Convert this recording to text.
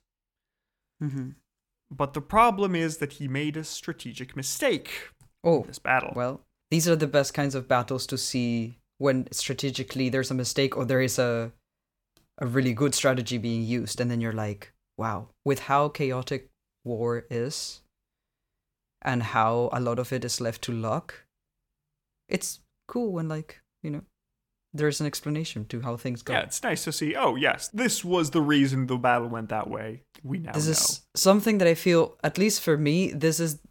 mm-hmm. but the problem is that he made a strategic mistake. Oh, in this battle! Well, these are the best kinds of battles to see when strategically there's a mistake, or there is a a really good strategy being used, and then you're like, "Wow!" With how chaotic war is, and how a lot of it is left to luck, it's cool when like you know there's an explanation to how things go yeah it's nice to see oh yes this was the reason the battle went that way we now this know. is something that i feel at least for me this is